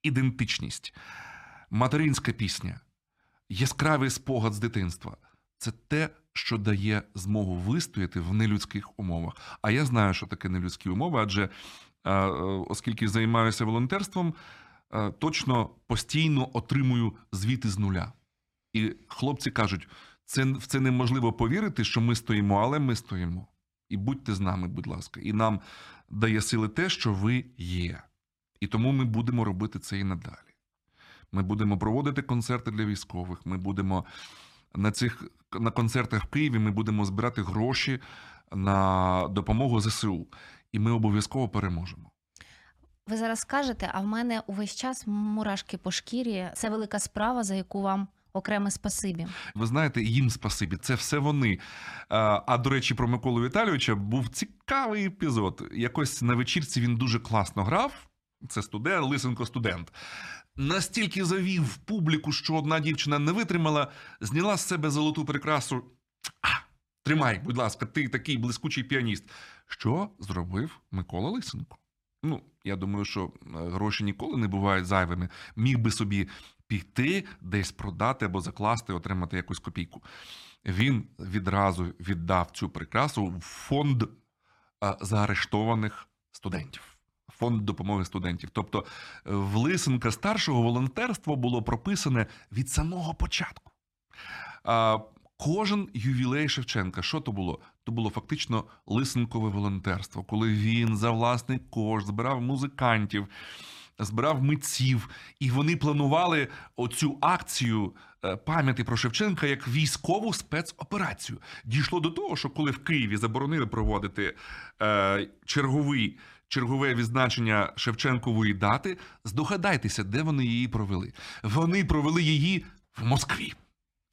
ідентичність, материнська пісня, яскравий спогад з дитинства це те. Що дає змогу вистояти в нелюдських умовах. А я знаю, що таке нелюдські умови, адже, оскільки займаюся волонтерством, точно постійно отримую звіти з нуля. І хлопці кажуть, в це, це неможливо повірити, що ми стоїмо, але ми стоїмо. І будьте з нами, будь ласка. І нам дає сили те, що ви є. І тому ми будемо робити це і надалі. Ми будемо проводити концерти для військових. Ми будемо. На, цих, на концертах в Києві ми будемо збирати гроші на допомогу ЗСУ. І ми обов'язково переможемо. Ви зараз скажете, а в мене увесь час мурашки по шкірі. Це велика справа, за яку вам окреме спасибі. Ви знаєте, їм спасибі, це все вони. А до речі, про Миколу Віталійовича був цікавий епізод. Якось на вечірці він дуже класно грав. Це студент, лисенко, студент. Настільки завів в публіку, що одна дівчина не витримала, зняла з себе золоту прикрасу. А, тримай, будь ласка, ти такий блискучий піаніст. Що зробив Микола Лисенко? Ну, я думаю, що гроші ніколи не бувають зайвими. Міг би собі піти десь продати або закласти, отримати якусь копійку. Він відразу віддав цю прикрасу в фонд заарештованих студентів. Фонд допомоги студентів, тобто в Лисенка старшого волонтерство було прописане від самого початку. Кожен ювілей Шевченка, що то було? То було фактично лисенкове волонтерство, коли він за власний кошт збирав музикантів, збирав митців, і вони планували оцю акцію пам'яті про Шевченка як військову спецоперацію. Дійшло до того, що коли в Києві заборонили проводити черговий. Чергове відзначення Шевченкової дати, здогадайтеся, де вони її провели. Вони провели її в Москві.